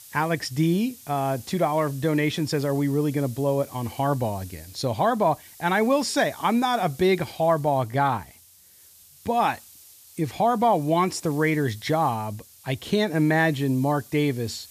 Alex D, uh, two dollar donation says, "Are we really going to blow it on Harbaugh again?" So Harbaugh, and I will say I'm not a big Harbaugh guy, but if Harbaugh wants the Raiders' job, I can't imagine Mark Davis